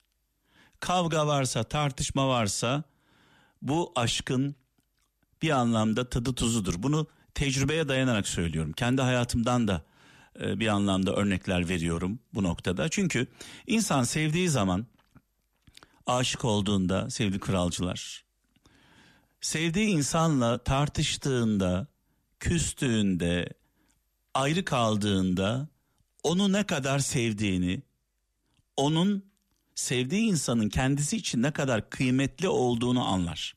Kavga varsa tartışma varsa bu aşkın bir anlamda tadı tuzudur. Bunu tecrübeye dayanarak söylüyorum. Kendi hayatımdan da bir anlamda örnekler veriyorum bu noktada. Çünkü insan sevdiği zaman aşık olduğunda sevgili kralcılar sevdiği insanla tartıştığında küstüğünde ayrı kaldığında onu ne kadar sevdiğini onun Sevdiği insanın kendisi için ne kadar kıymetli olduğunu anlar.